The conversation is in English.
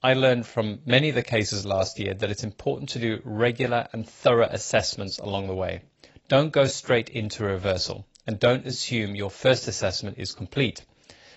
I learned from many of the cases last year that it's important to do regular and thorough assessments along the way. Don't go straight into reversal and don't assume your first assessment is complete.